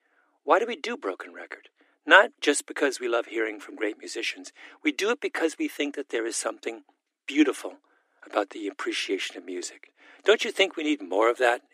why do we do Broken Record? Not just because we love hearing from great musicians. We do it because we think that there is something beautiful about the appreciation of music. Don't you think we need more of that